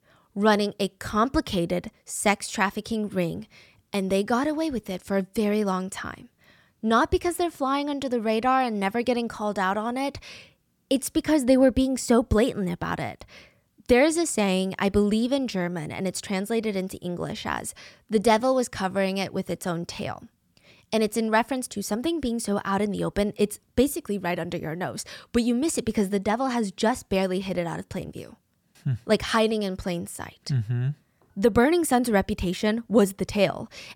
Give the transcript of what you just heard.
Running a complicated sex trafficking ring, and they got away with it for a very long time. Not because they're flying under the radar and never getting called out on it, it's because they were being so blatant about it. There is a saying, I believe in German, and it's translated into English as the devil was covering it with its own tail. And it's in reference to something being so out in the open, it's basically right under your nose, but you miss it because the devil has just barely hit it out of plain view. Like hiding in plain sight. Mm-hmm. The Burning Sun's reputation was the tale.